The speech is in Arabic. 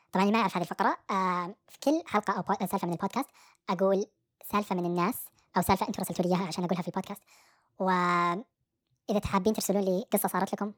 طبعا اللي ما يعرف هذه الفقرة، في كل حلقة أو سالفة من البودكاست أقول سالفة من الناس أو سالفة أنتم رسلتوا لي إياها عشان أقولها في البودكاست. و إذا تحابين ترسلون لي قصة صارت لكم